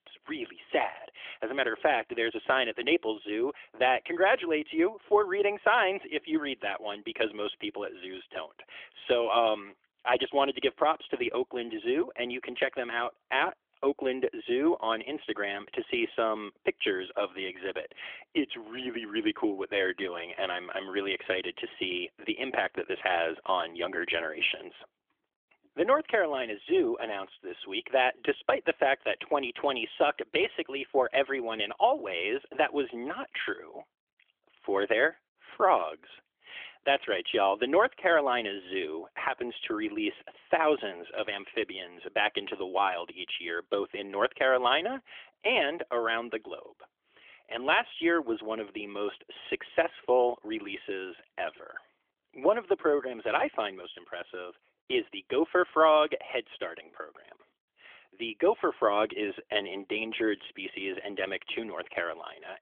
really sad. As a matter of fact, there's a sign at the Naples Zoo that congratulates you for reading signs. If you read that one, because most people at zoos don't. So um, I just wanted to give props to the Oakland Zoo, and you can check them out at Oakland Zoo on Instagram to see some pictures of the exhibit. It's really, really cool what they're doing, and I'm, I'm really excited to see the impact that this has on younger generations. The North Carolina Zoo announced this week that despite the fact that 2020 sucked basically for everyone in all ways, that was not true for their frogs. That's right, y'all. The North Carolina Zoo happens to release thousands of amphibians back into the wild each year, both in North Carolina and around the globe. And last year was one of the most successful releases ever. One of the programs that I find most impressive is the gopher frog headstarting program. The gopher frog is an endangered species endemic to North Carolina,